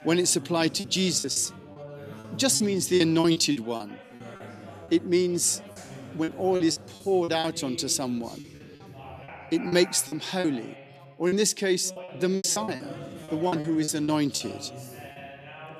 when it's applied to Jesus, just means the anointed one. It means when oil is poured out onto someone, it makes them holy, or in this case, the Messiah, the one who is anointed